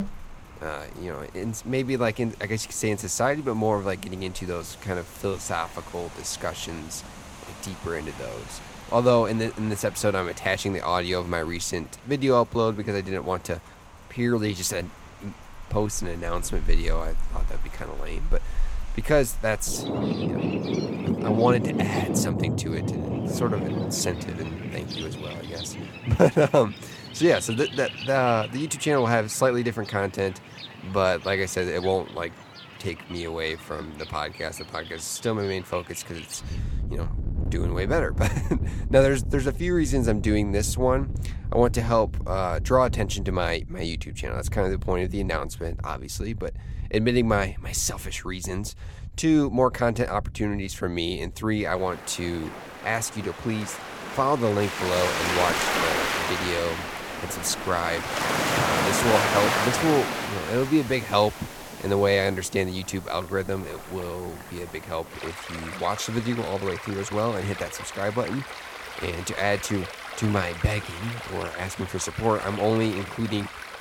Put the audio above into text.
uh, you know, in, maybe like in, I guess you could say in society, but more of like getting into those kind of philosophical discussions. Like deeper into those. Although in the in this episode, I'm attaching the audio of my recent video upload because I didn't want to purely just post an announcement video. I thought that'd be kind of lame, but because that's you know, I, I wanted to add something to it and sort of incentive and thank you as well, I guess. But um, so yeah. So the, the the the YouTube channel will have slightly different content, but like I said, it won't like take me away from the podcast. The podcast is still my main focus because it's you know doing way better. But now there's there's a few reasons I'm doing this one. I want to help uh draw attention to my my YouTube channel. That's kind of the point of the announcement obviously, but admitting my my selfish reasons, two, more content opportunities for me and three, I want to ask you to please follow the link below and watch the the video and subscribe. Uh, this will help this will you know it'll be a big help in the way i understand the youtube algorithm it will be a big help if you watch the video all the way through as well and hit that subscribe button and to add to to my begging or asking for support i'm only including